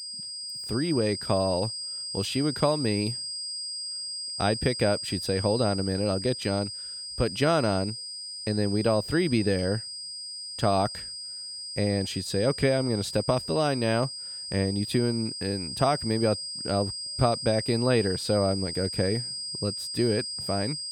three way call. Well, she would call me. I'd pick up. She'd say, Hold on a minute. I'll get John. Put John on. And then we'd all three be there, talk, and she'd say, Okay, I'm going to step off the line now and you two and, and talk. Maybe I'll, I'll pop back in later. So I'm like, Okay, let's do it. Fine.